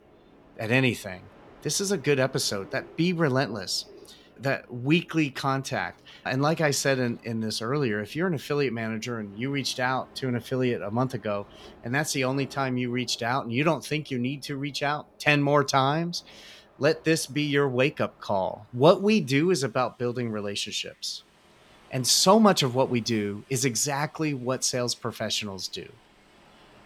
at anything. This is a good episode that be relentless, that weekly contact. And like I said in, in this earlier, if you're an affiliate manager and you reached out to an affiliate a month ago, and that's the only time you reached out and you don't think you need to reach out 10 more times, let this be your wake up call. What we do is about building relationships. And so much of what we do is exactly what sales professionals do.